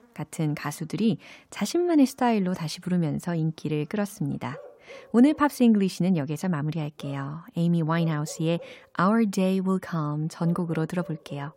같은 가수들이 자신만의 스타일로 다시 부르면서 인기를 끌었습니다. 오늘 Pops English는 여기서 마무리할게요. Amy Winehouse의 Our Day Will Come 전곡으로 들어볼게요.